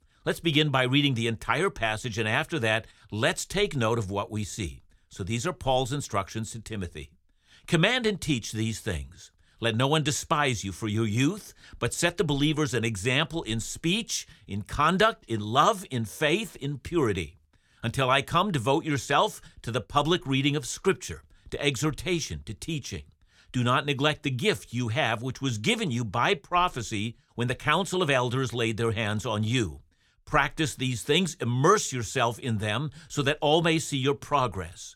let's begin by reading the entire passage and after that let's take note of what we see so these are paul's instructions to timothy command and teach these things let no one despise you for your youth, but set the believers an example in speech, in conduct, in love, in faith, in purity. Until I come, devote yourself to the public reading of Scripture, to exhortation, to teaching. Do not neglect the gift you have, which was given you by prophecy when the Council of Elders laid their hands on you. Practice these things, immerse yourself in them, so that all may see your progress.